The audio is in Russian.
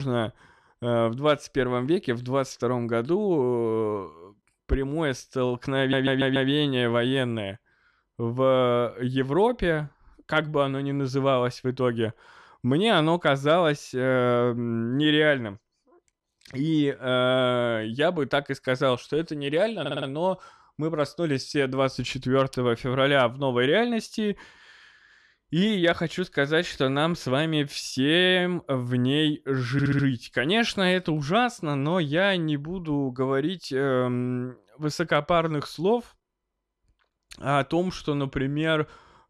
в 21 веке, в 22 году прямое столкновение военное в Европе, как бы оно ни называлось в итоге, мне оно казалось э, нереальным. И э, я бы так и сказал, что это нереально, но мы проснулись все 24 февраля в новой реальности. И я хочу сказать, что нам с вами всем в ней жить. Конечно, это ужасно, но я не буду говорить э, высокопарных слов о том, что, например...